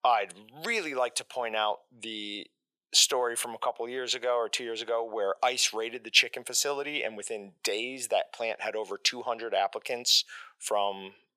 I'd really like to point out the story from a couple of years ago or two years ago where ICE raided the chicken facility, and within days, that plant had over 200 applicants from